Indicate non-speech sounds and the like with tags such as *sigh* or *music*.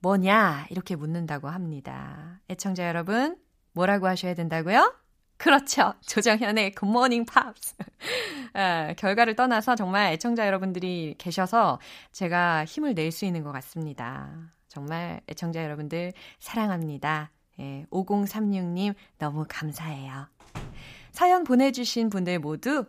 뭐냐? 이렇게 묻는다고 합니다. 애청자 여러분, 뭐라고 하셔야 된다고요? 그렇죠. 조정현의 굿모닝 팝스. *laughs* 아, 결과를 떠나서 정말 애청자 여러분들이 계셔서 제가 힘을 낼수 있는 것 같습니다. 정말 애청자 여러분들, 사랑합니다. 예, 5036님, 너무 감사해요. 사연 보내주신 분들 모두